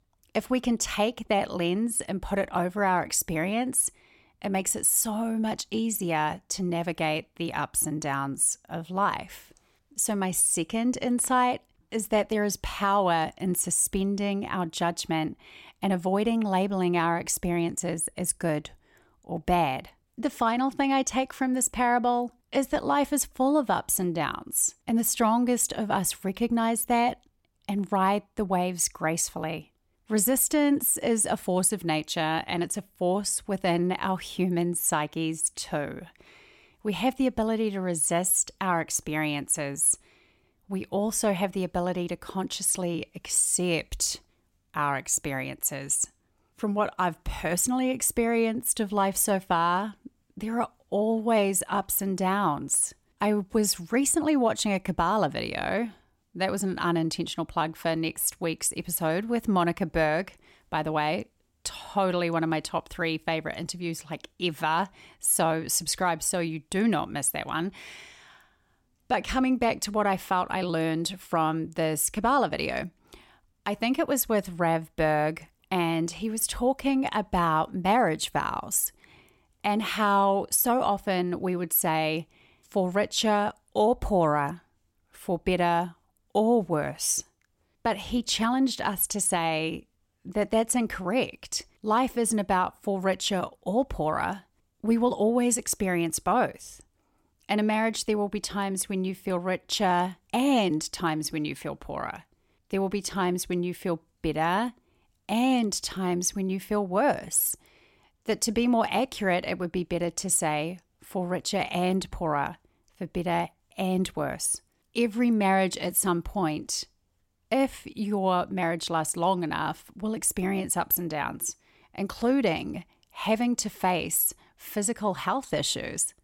if we can take that lens and put it over our experience it makes it so much easier to navigate the ups and downs of life so my second insight is that there is power in suspending our judgment and avoiding labeling our experiences as good or bad the final thing i take from this parable is that life is full of ups and downs, and the strongest of us recognize that and ride the waves gracefully. Resistance is a force of nature and it's a force within our human psyches too. We have the ability to resist our experiences. We also have the ability to consciously accept our experiences. From what I've personally experienced of life so far, there are Always ups and downs. I was recently watching a Kabbalah video. That was an unintentional plug for next week's episode with Monica Berg, by the way. Totally one of my top three favorite interviews, like ever. So subscribe so you do not miss that one. But coming back to what I felt I learned from this Kabbalah video, I think it was with Rav Berg, and he was talking about marriage vows. And how so often we would say, for richer or poorer, for better or worse. But he challenged us to say that that's incorrect. Life isn't about for richer or poorer. We will always experience both. In a marriage, there will be times when you feel richer and times when you feel poorer. There will be times when you feel better and times when you feel worse. That to be more accurate, it would be better to say for richer and poorer, for better and worse. Every marriage, at some point, if your marriage lasts long enough, will experience ups and downs, including having to face physical health issues.